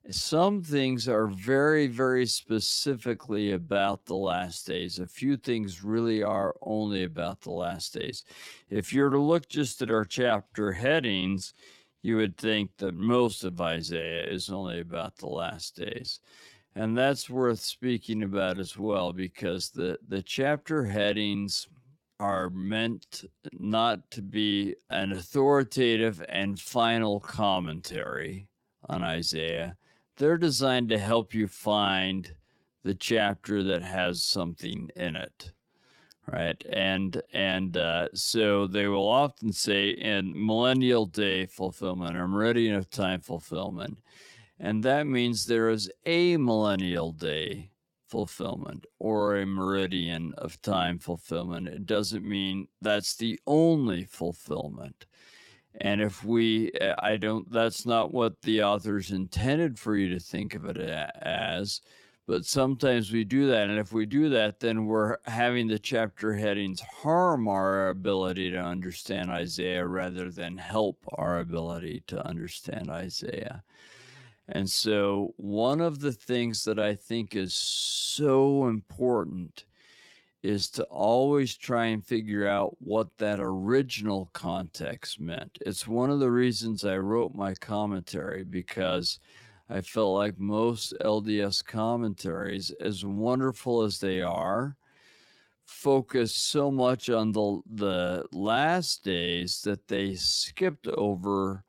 Some things are very, very specifically about the last days. A few things really are only about the last days. If you were to look just at our chapter headings, you would think that most of Isaiah is only about the last days. And that's worth speaking about as well, because the, the chapter headings are meant not to be an authoritative and final commentary. On Isaiah, they're designed to help you find the chapter that has something in it, right? And and uh, so they will often say, "In millennial day fulfillment, I'm ready enough time fulfillment," and that means there is a millennial day. Fulfillment or a meridian of time fulfillment. It doesn't mean that's the only fulfillment. And if we, I don't, that's not what the author's intended for you to think of it as, but sometimes we do that. And if we do that, then we're having the chapter headings harm our ability to understand Isaiah rather than help our ability to understand Isaiah. And so one of the things that I think is so important is to always try and figure out what that original context meant. It's one of the reasons I wrote my commentary because I felt like most LDS commentaries, as wonderful as they are, focus so much on the, the last days that they skipped over